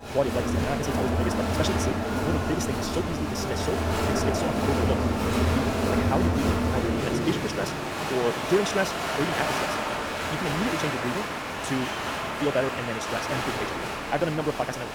quality of life and sleep i mean i'm not going to say it's always the biggest but especially with sleep one of the biggest things that's so easily dismissed so it's it's so often overlooked is the breathing like how are you breathing either in anticipation for stress or during stress or even after stress you can immediately change your breathing to feel better and manage stress and improve your HRV i've done a number of podcasts on that with